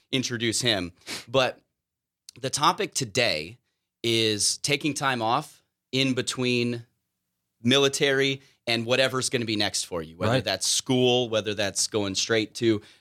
introduce him but the topic today is taking time off in between military and whatever's going to be next for you whether right. that's school whether that's going straight to